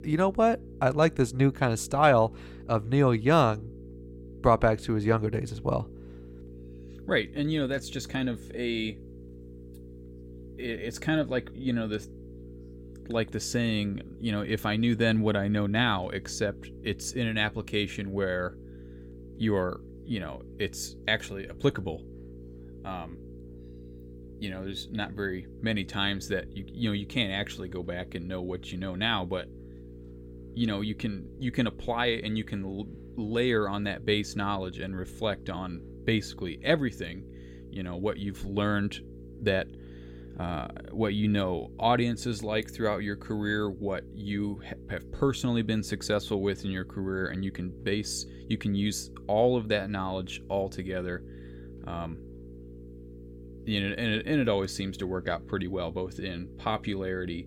you know what, I like this new kind of style of Neil Young, brought back to his younger days as well. Right, and you know that's just kind of a it's kind of like, you know, this, like the saying, you know, if i knew then what i know now, except it's in an application where you are, you know, it's actually applicable. Um, you know, there's not very many times that you, you know, you can't actually go back and know what you know now, but, you know, you can, you can apply it and you can l- layer on that base knowledge and reflect on basically everything, you know, what you've learned that, uh, what you know, audiences like throughout your career, what you ha- have personally been successful with in your career, and you can base, you can use all of that knowledge all together. Um, you know, and, and it always seems to work out pretty well, both in popularity